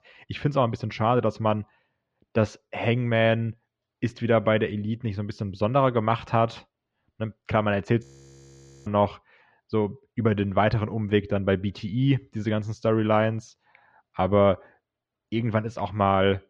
Ich finde es auch ein bisschen schade, dass man dass Hangman ist wieder bei der Elite nicht so ein bisschen besonderer gemacht hat. Klar, man erzählt es immer noch so über den weiteren Umweg dann bei BTE, diese ganzen Storylines. Aber irgendwann ist auch mal